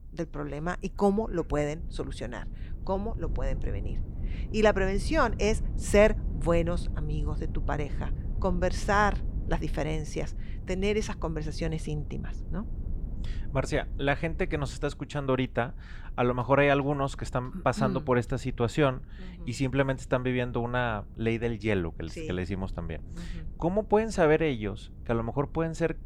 del problema y cómo lo pueden solucionar, cómo lo pueden prevenir. Y la prevención es ser buenos amigos de tu pareja, conversar las diferencias, tener esas conversaciones íntimas, ¿no? Marcia, la gente que nos está escuchando ahorita, a lo mejor hay algunos que están pasando por esta situación uh-huh. y simplemente están viviendo una ley del hielo, que le sí. decimos también. Uh-huh. ¿Cómo pueden saber ellos que a lo mejor pueden ser